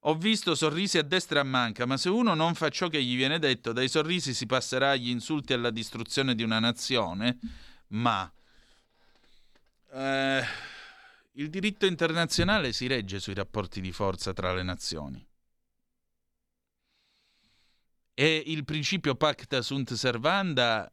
Ho visto sorrisi a destra e a manca, ma se uno non fa ciò che gli viene detto, dai sorrisi si passerà agli insulti e alla distruzione di una nazione, ma. Eh. Il diritto internazionale si regge sui rapporti di forza tra le nazioni. E il principio pacta sunt servanda